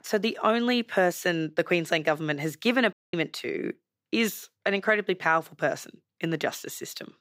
So the only person the Queensland government has given a payment to is an incredibly powerful person in the justice system.